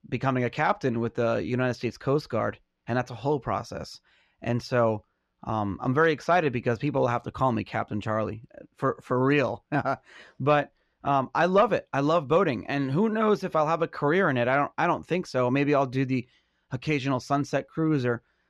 becoming a captain with the United States Coast Guard, and that's a whole process. And so um, I'm very excited because people will have to call me Captain Charlie for for real. but um, I love it. I love boating, and who knows if I'll have a career in it? I don't. I don't think so. Maybe I'll do the Occasional sunset cruise, or